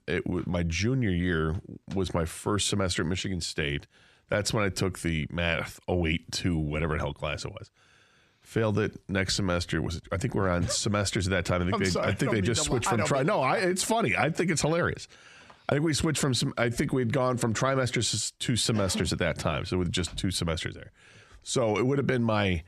it was, my junior year was my first semester at Michigan State. That's when I took the math 8 to whatever the hell class it was. Failed it. Next semester was I think we're on semesters at that time. i think they, I think I they just the switched line. from try. No, I, it's funny. I think it's hilarious. I think we switched from some. I think we'd gone from trimesters to semesters at that time. So with just two semesters there, so it would have been my